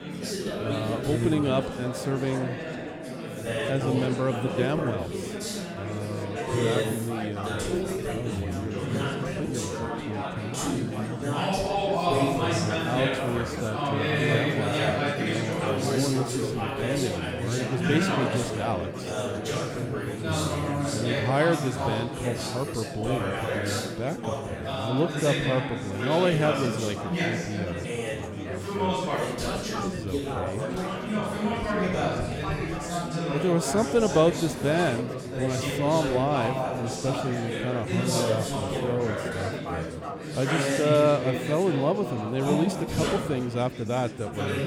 opening up, and serving as a member of the Damwells uh, back in the, uh, I don't know what year that was, what year was that, 2010, something like that. Uh, Alex released that uh, that Damwells record. No, uh, no one listens to the band anymore. and it was basically just Alex. Uh, and he hired this band called Harper Blinn to be his backup band. And I looked up Harper Blinn. All they had was like an EP out at the time, and I was like, this is okay. It doesn't doesn't bother me. But there was something about this band when I saw him live, and especially when we kind of hung out after the show and stuff i just uh, i fell in love with them and they released a couple things after that that were